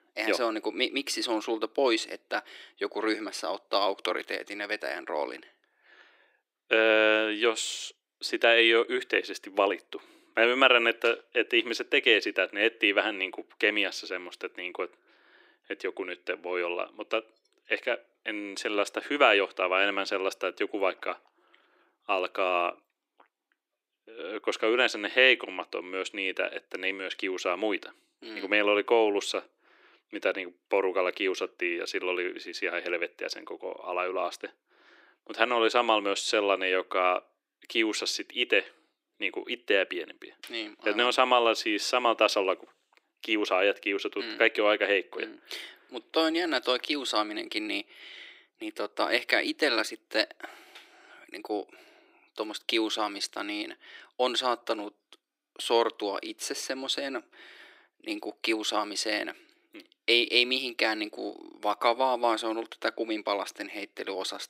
Eihän Joo. Se niin kuin, miksi se on sulta pois, että joku ryhmässä ottaa auktoriteetin ja vetäjän roolin? Öö, jos sitä ei ole yhteisesti valittu. Mä en ymmärrä, että, että ihmiset tekee sitä, että ne etsii vähän niin kuin kemiassa semmoista, että, niin kuin, että, että joku nyt voi olla. Mutta ehkä en sellaista hyvää johtaa, vaan enemmän sellaista, että joku vaikka alkaa, koska yleensä ne heikommat on myös niitä, että ne ei myös kiusaa muita. Mm. Niin kuin meillä oli koulussa, mitä niin kuin porukalla kiusattiin, ja sillä oli siis ihan helvettiä sen koko ala-yläaste. Mutta hän oli samalla myös sellainen, joka kiusasi sitten itse niinku pienempiä. Niin, ja ne on samalla siis samalla tasolla kuin kiusaajat, kiusatut, mm. kaikki on aika heikkoja. Mm. Mutta toi on jännä, tuo kiusaaminenkin niin, niin tota, ehkä itellä sitten niin kuin, kiusaamista niin on saattanut sortua itse semmoiseen niin kiusaamiseen. Mm. Ei, ei mihinkään niin kuin vakavaa, vaan se on ollut tätä kuminpalasten